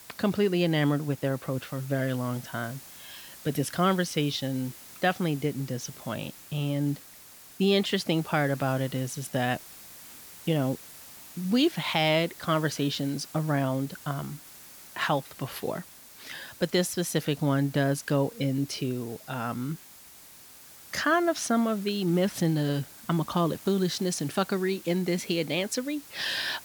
completely enamored with their approach for a very long time. But this conversation definitely didn't disappoint. And the interesting part about it is, is that, you know, we've had conversations around um, health before, but this specific one does go into um kind of some of the myths and the I'ma call it foolishness and fuckery in this here dancery